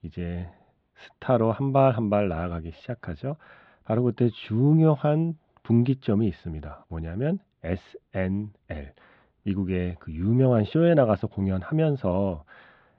이제 스타로 한발한발 한발 나아가기 시작하죠. 바로 그때 중요한 분기점이 있습니다. 뭐냐면 SNL 미국의 그 유명한 쇼에 나가서 공연하면서